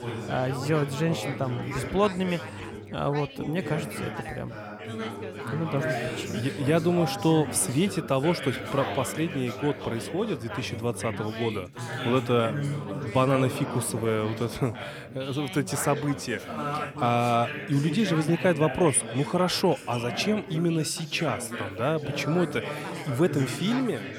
сделать женщин там бесплодными. Вот. Мне кажется, это прям я, я думаю, что в свете того, что про последний год происходит 2020 года, вот это бананофикусовое, вот это, вот эти события, а, и у людей же возникает вопрос: ну хорошо, а зачем именно сейчас, там, да? Почему это? И в этом фильме